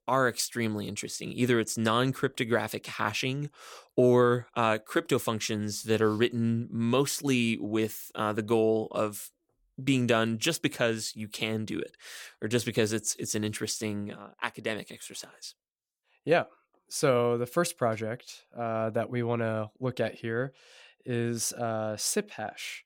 are extremely interesting. Either it's non cryptographic hashing or uh, crypto functions that are written mostly with uh, the goal of. Being done just because you can do it, or just because it's it's an interesting uh, academic exercise. Yeah. So the first project uh, that we want to look at here is uh, SIP hash.